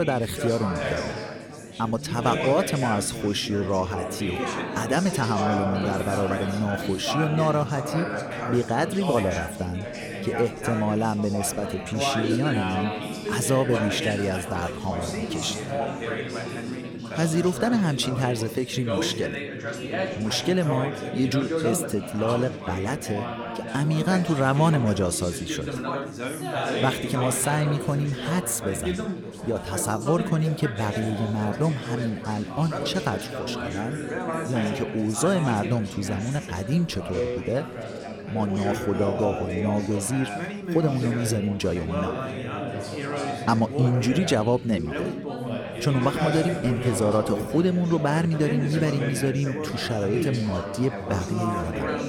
در اختیارمون داریم اما توقعات ما از خوشی و راحتی و عدم تحملمون در برابر ناخوشی و ناراحتی بیقدری بالا رفتن که احتمالا به نسبت پیشینیانمون عذاب بیشتری از دردهامون میکشیم پذیرفتن همچین طرز فکری مشکله مشکل ما یه جور استدلال غلطه که عمیقا تو روان ما جاسازی شده وقتی که ما سعی می کنیم حدس بزنیم یا تصور کنیم که بقیه ی مردم همین الان چقدر خوشحالن یا اینکه اوضاع مردم تو زمان قدیم چطور بوده ما ناخداگاه و ناگزیر خودمون رو میذاریم جای اونا اما اینجوری جواب نمیده چون اون وقت ما داریم انتظارات خودمون رو برمیداریم میبریم میذاریم تو شرایط مادی بقیه آدما.